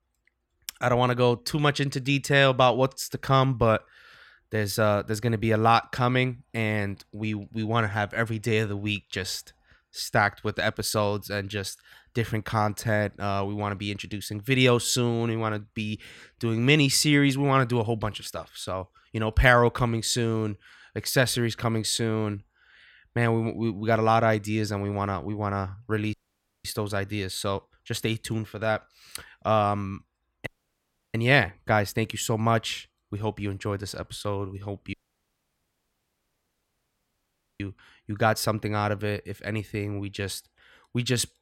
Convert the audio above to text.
I don't want to go too much into detail about what's to come but there's uh, there's going to be a lot coming and we we want to have every day of the week just stacked with episodes and just different content. Uh, we want to be introducing videos soon. We want to be doing mini series. We want to do a whole bunch of stuff. So, you know, apparel coming soon, accessories coming soon. Man, we, we we got a lot of ideas and we want to we want to release those ideas. So, just stay tuned for that. Um and yeah guys thank you so much we hope you enjoyed this episode we hope you you got something out of it if anything we just we just